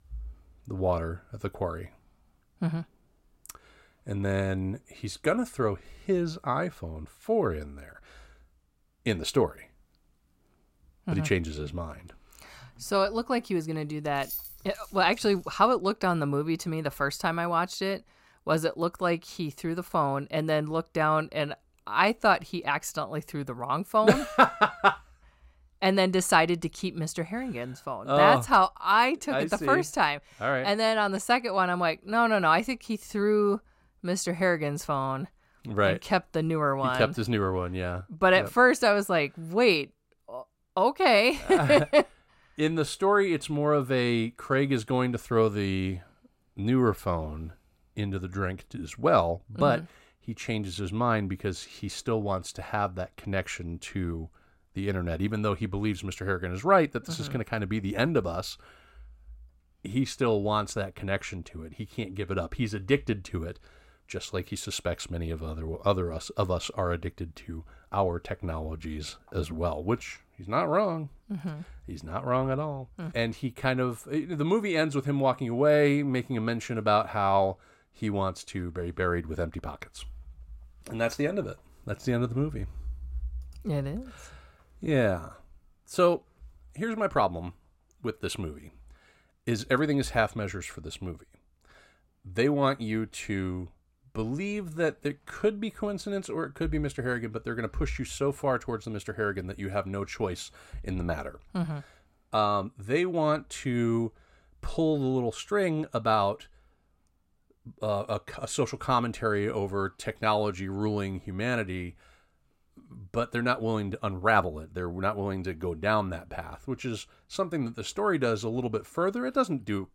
the water at the quarry. Mm-hmm. and then he's going to throw his iphone 4 in there in the story. Mm-hmm. but he changes his mind. so it looked like he was going to do that. It, well, actually, how it looked on the movie to me the first time i watched it was it looked like he threw the phone and then looked down and i thought he accidentally threw the wrong phone. And then decided to keep Mr. Harrigan's phone. Oh, That's how I took I it the see. first time. All right. And then on the second one, I'm like, no, no, no. I think he threw Mr. Harrigan's phone. Right. And kept the newer one. He kept his newer one, yeah. But yep. at first, I was like, wait, okay. In the story, it's more of a Craig is going to throw the newer phone into the drink as well. But mm-hmm. he changes his mind because he still wants to have that connection to. The internet. Even though he believes Mr. Harrigan is right that this mm-hmm. is going to kind of be the end of us, he still wants that connection to it. He can't give it up. He's addicted to it, just like he suspects many of other other us of us are addicted to our technologies as well. Which he's not wrong. Mm-hmm. He's not wrong at all. Mm-hmm. And he kind of the movie ends with him walking away, making a mention about how he wants to be buried with empty pockets, and that's the end of it. That's the end of the movie. Yeah, it is. Yeah, so here's my problem with this movie: is everything is half measures for this movie. They want you to believe that it could be coincidence or it could be Mister Harrigan, but they're going to push you so far towards the Mister Harrigan that you have no choice in the matter. Mm-hmm. Um, they want to pull the little string about uh, a, a social commentary over technology ruling humanity. But they're not willing to unravel it. They're not willing to go down that path, which is something that the story does a little bit further. It doesn't do